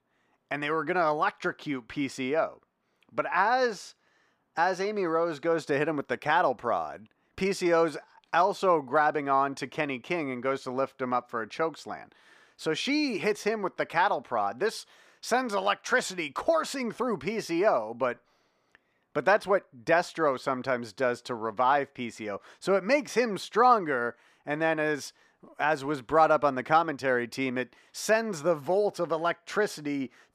and they were going to electrocute PCO but as as amy rose goes to hit him with the cattle prod pco's also grabbing on to kenny king and goes to lift him up for a chokeslam so she hits him with the cattle prod this sends electricity coursing through pco but but that's what destro sometimes does to revive pco so it makes him stronger and then as as was brought up on the commentary team, it sends the volt of electricity